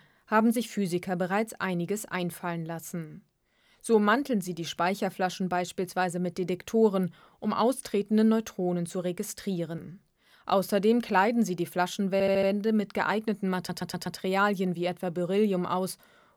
haben sich Physiker bereits einiges einfallen lassen. So manteln sie die Speicherflaschen beispielsweise mit Detektoren, um austretende Neutronen zu registrieren. Außerdem kleiden sie die Flaschenwände mit geeigneten Materialien wie etwa Beryllium aus